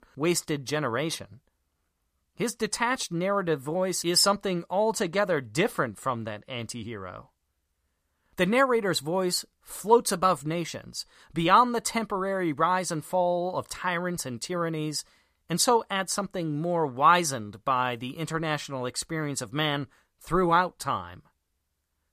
wasted generation, his detached narrative voice is something altogether different from that anti hero. The narrator's voice floats above nations, beyond the temporary rise and fall of tyrants and tyrannies, and so adds something more wizened by the international experience of man throughout time.